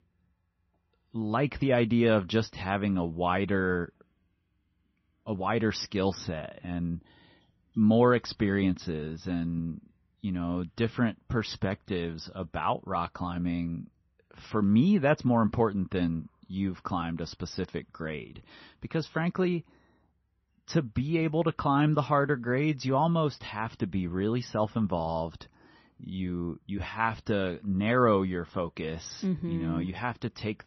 like the idea of just having a wider, a wider skill set and more experiences and, you know different perspectives about rock climbing for me that's more important than you've climbed a specific grade because frankly to be able to climb the harder grades you almost have to be really self involved you you have to narrow your focus mm-hmm. you know you have to take